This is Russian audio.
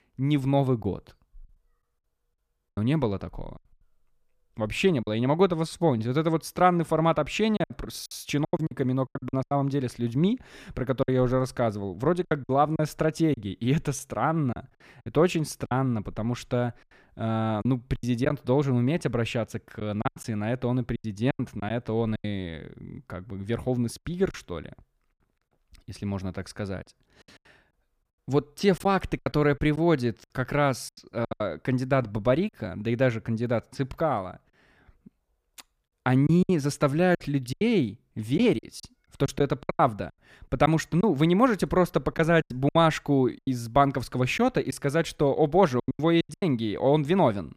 не в Новый год? Но не было такого. Вообще не было. Я не могу этого вспомнить. Вот это вот странный формат общения с чиновниками, но как бы на самом деле с людьми, про которые я уже рассказывал, вроде как главная стратегия. И это странно. Это очень странно, потому что, Uh, ну президент должен уметь обращаться к нации на это он и президент на это он и как бы верховный спикер что ли если можно так сказать вот те факты которые приводит как раз uh, кандидат Бабарика да и даже кандидат Цыпкала они заставляют людей верить то, что это правда. Потому что, ну, вы не можете просто показать бумажку из банковского счета и сказать, что, о боже, у него есть деньги, он виновен.